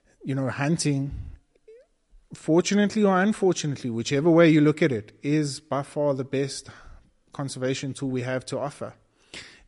you know hunting Fortunately or unfortunately, whichever way you look at it, is by far the best conservation tool we have to offer.